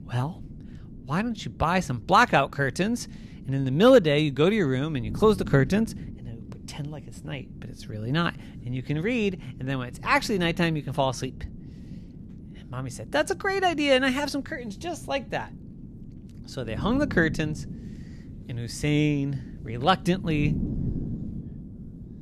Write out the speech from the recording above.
Well, why don't you buy some blackout curtains? And in the middle of the day, you go to your room and you close the curtains and it pretend like it's night, but it's really not, and you can read and then when it's actually nighttime you can fall asleep. And mommy said, "That's a great idea and I have some curtains just like that." So they hung the curtains and Hussein reluctantly